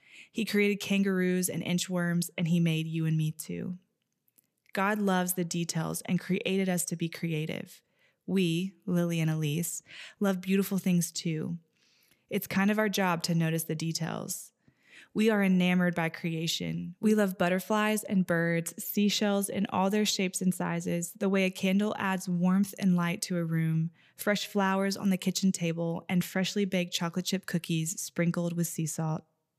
He created kangaroos and inchworms, and he made you and me too. God loves the details and created us to be creative. We, Lily and Elise, love beautiful things too. It's kind of our job to notice the details. We are enamored by creation. We love butterflies and birds, seashells in all their shapes and sizes, the way a candle adds warmth and light to a room, fresh flowers on the kitchen table, and freshly baked chocolate chip cookies sprinkled with sea salt,